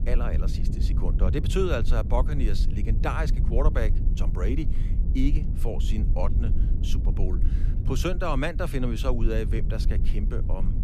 aller, aller sidste sekunder. Og det betyder altså, at Buccaneers legendariske quarterback, Tom Brady, ikke får sin 8. Super Bowl. På søndag og mandag finder vi så ud af, hvem der skal kæmpe om